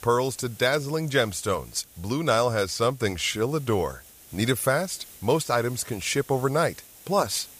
pearls to dazzling gemstones. Blue Nile has something she'll adore. Need it fast? Most items can ship overnight. Plus,